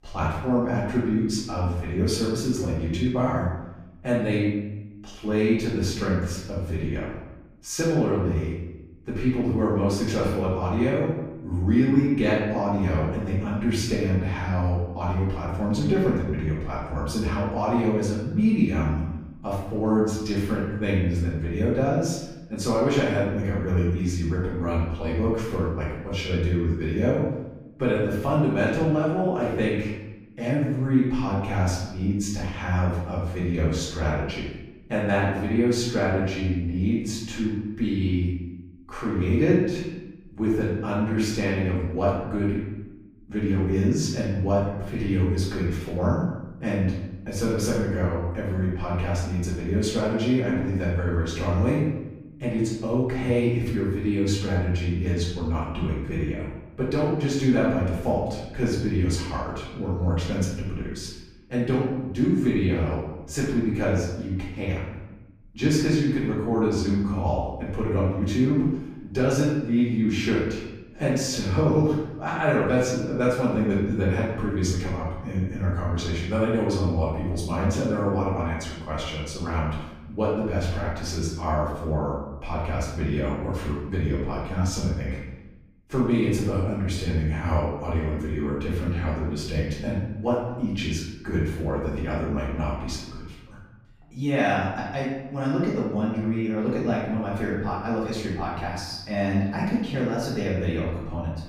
platform attributes of video services like YouTube are. And they play to the strengths of video. Similarly, the people who are most successful at audio. Really get audio and they understand how audio platforms are different than video platforms and how audio as a medium affords different things than video does. And so I wish I had like a really easy rip and run playbook for like what should I do with video. But at the fundamental level, I think every podcast needs to have a video strategy and that video strategy needs to be created. With an understanding of what good video is and what video is good for. And I said a second ago, every podcast needs a video strategy. I believe that very, very strongly. And it's okay if your video strategy is we're not doing video, but don't just do that by default because video is hard or more expensive to produce. And don't do video simply because you can just because you can record a zoom call and put it on youtube doesn't mean you should and so i don't know that's that's one thing that that hadn't previously come up in, in our conversation that i know is on a lot of people's minds and there are a lot of unanswered questions around what the best practices are for podcast video or for video podcasts and i think for me it's about understanding how audio and video are different how they're distinct and what each is good for that the other might not be so good for yeah. I, I, when I look at the Wondery or I look at like one of my favorite pod, I love history podcasts and I could care less if they have a video component.